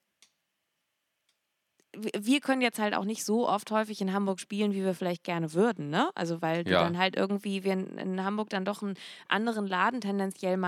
wir können jetzt halt auch nicht so oft häufig in Hamburg spielen, wie wir vielleicht gerne würden. Ne? Also weil ja. dann halt irgendwie wir in Hamburg dann doch einen anderen Laden tendenziell